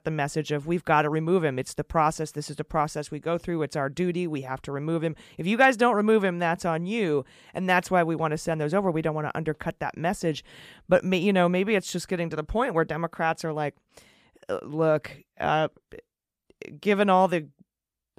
the message of we've got to remove him? It's the process. This is the process we go through. It's our duty. We have to remove him. If you guys don't remove him, that's on you. And that's why we want to send those over. We don't want to undercut that message. But may, you know, maybe it's just getting to the point where Democrats are like, look, uh, given all the.